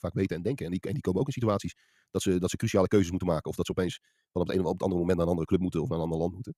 weten en denken. En die, en die komen ook in situaties dat ze, dat ze cruciale keuzes moeten maken. Of dat ze opeens van op het ene andere moment naar een andere club moeten of naar een ander land moeten.